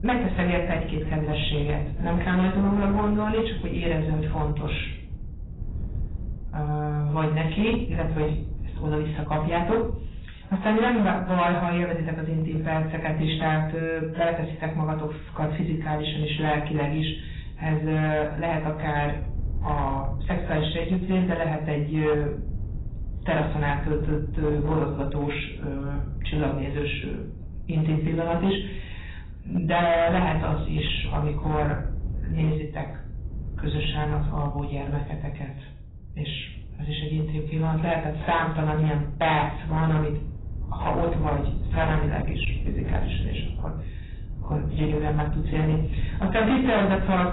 megteszel érte egy-két kedvességet. Nem kell nagy dologra gondolni, csak hogy érezze, hogy fontos, vagy neki, illetve, hogy ezt oda-vissza kapjátok. Aztán nem baj, ha élvezitek az intim perceket is, tehát beleteszitek magatokat fizikálisan és lelkileg is. Ez lehet akár a szexuális együttlét, de lehet egy teraszon eltöltött borozgatós, csillagnézős intim pillanat is, de lehet az is, amikor nézitek közösen az alvó gyermeketeket és az is egy intén pillanat lehet, tehát számtalan ilyen perc van, amit ha ott vagy szellemileg is, fizikálisan, és akkor, akkor gyönyörűen meg tudsz élni. Aztán tiszteletbe